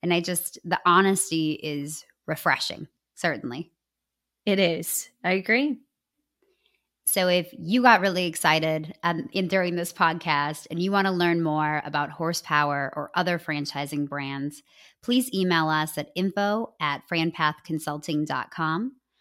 and i just the honesty is refreshing Certainly. It is. I agree. So if you got really excited um, in during this podcast and you want to learn more about horsepower or other franchising brands, please email us at info at franpathconsulting.com.